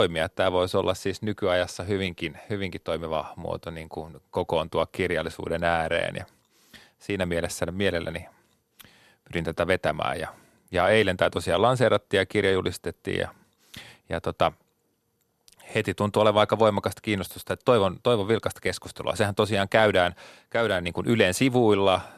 Tämä voisi olla siis nykyajassa hyvinkin, hyvinkin toimiva muoto niin kuin kokoontua kirjallisuuden ääreen. Ja siinä mielessä mielelläni pyrin tätä vetämään. Ja, ja eilen tämä tosiaan lanseerattiin ja kirja julistettiin. Ja ja tota, heti tuntuu olevan aika voimakasta kiinnostusta, että toivon, toivon vilkasta keskustelua. Sehän tosiaan käydään, käydään niin sivuilla,